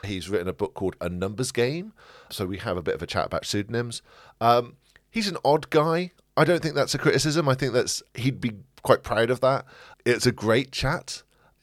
He's written a book called A Numbers Game. So we have a bit of a chat about pseudonyms. Um, he's an odd guy. I don't think that's a criticism. I think that's he'd be quite proud of that. It's a great chat.